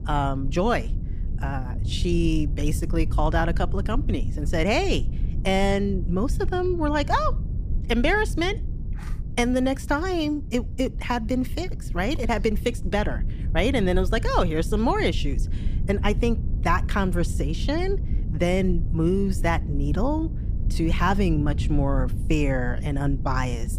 um, Joy uh, she basically called out a couple of companies and said, "Hey," and most of them were like, "Oh, embarrassment." And the next time it it had been fixed, right? It had been fixed better, right? And then it was like, "Oh, here's some more issues." And I think that conversation then moves that needle to having much more fair and unbiased